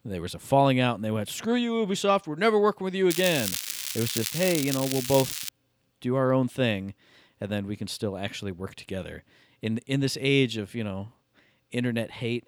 there was a falling out and they went screw you Ubisoft, we're never working with you again. It was just hey, you know, we'll both do our own thing and then we can still actually work together. In in this age of, you know, internet